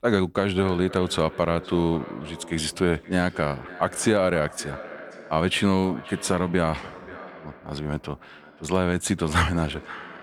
ako u každého lietajúceho aparátu, vždy existuje nejaká akcia a reakcia. A väčšinou, keď sa robia, no, nazvime to, zlé veci, to znamená, že